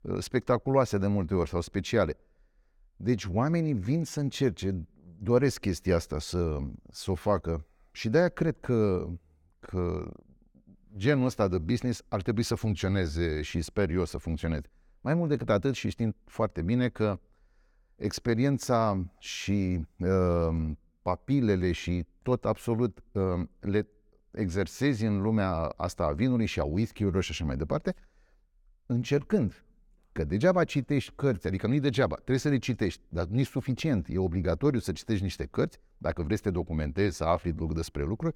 spectaculoase de multe ori sau speciale. Deci oamenii vin să încerce, doresc chestia asta să, să o facă și de-aia cred că, că genul ăsta de business ar trebui să funcționeze și sper eu să funcționeze. Mai mult decât atât și știm foarte bine că experiența și uh, papilele și tot absolut uh, le exersezi în lumea asta a vinului și a whisky-urilor și așa mai departe, încercând că degeaba citești cărți, adică nu-i degeaba, trebuie să le citești, dar nu-i suficient, e obligatoriu să citești niște cărți, dacă vrei să te documentezi, să afli lucruri despre lucruri,